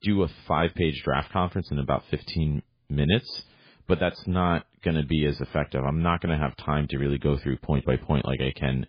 do a five page draft conference in about 15 minutes, but that's not going to be as effective. I'm not going to have time to really go through point by point like I can